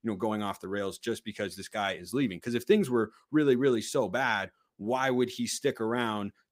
know going off the rails just because this guy is leaving because if things were really really so bad why would he stick around